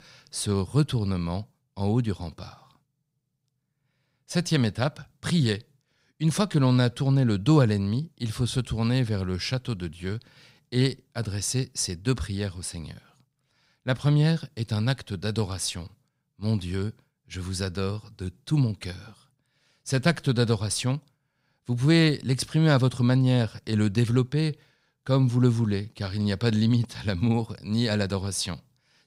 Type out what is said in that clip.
ce retournement en haut du rempart. Septième étape, prier. Une fois que l'on a tourné le dos à l'ennemi, il faut se tourner vers le château de Dieu et adresser ces deux prières au Seigneur. La première est un acte d'adoration. Mon Dieu, je vous adore de tout mon cœur. Cet acte d'adoration, vous pouvez l'exprimer à votre manière et le développer comme vous le voulez, car il n'y a pas de limite à l'amour ni à l'adoration.